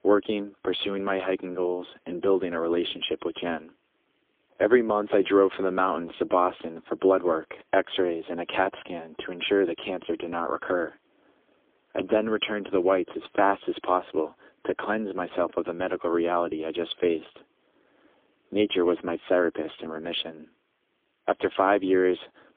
working, pursuing my hiking goals, and building a relationship with Jen. Every month I drove from the mountains to Boston for blood work, x-rays, and a CAT scan to ensure the cancer did not recur. I'd then returned to the Whites as fast as possible to cleanse myself of the medical reality I just faced. Nature was my therapist in remission. After five years,